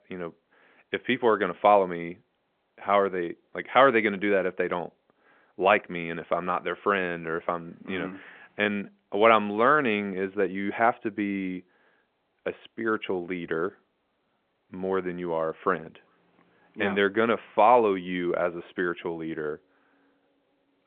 i you know if people are going to follow me how are they like how are they going to do that if they don't like me and if i'm not their friend or if i'm you mm-hmm. know and what i'm learning is that you have to be a spiritual leader more than you are a friend yeah. and they're going to follow you as a spiritual leader